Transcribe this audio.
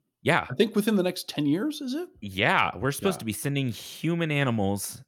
Yeah. I think within the next 10 years, is it? Yeah. We're supposed yeah. to be sending human animals,